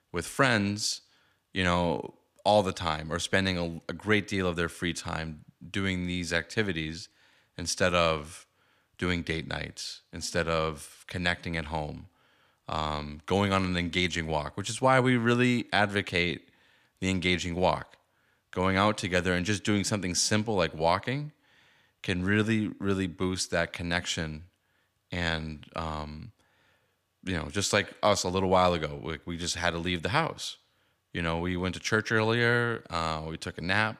with friends, you know, all the time or spending a, a great deal of their free time doing these activities. Instead of doing date nights, instead of connecting at home, um, going on an engaging walk, which is why we really advocate the engaging walk. Going out together and just doing something simple like walking can really, really boost that connection. And, um, you know, just like us a little while ago, we, we just had to leave the house. You know, we went to church earlier, uh, we took a nap.